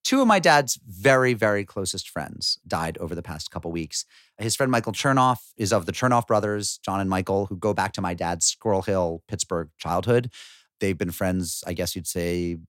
two of my dad's very very closest friends died over the past couple weeks his friend michael chernoff is of the chernoff brothers john and michael who go back to my dad's squirrel hill pittsburgh childhood they've been friends i guess you'd say